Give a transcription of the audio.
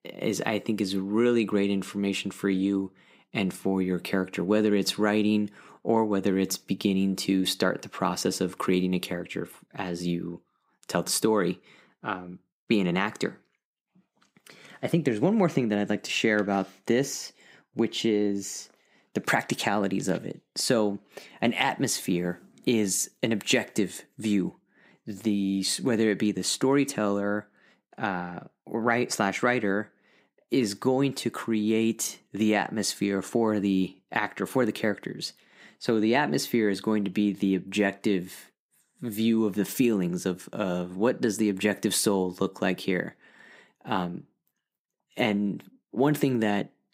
is i think is really great information for you and for your character whether it's writing or whether it's beginning to start the process of creating a character as you tell the story um, being an actor i think there's one more thing that i'd like to share about this which is the practicalities of it so an atmosphere is an objective view. The whether it be the storyteller, uh, right slash writer, is going to create the atmosphere for the actor for the characters. So the atmosphere is going to be the objective view of the feelings of of what does the objective soul look like here. Um, and one thing that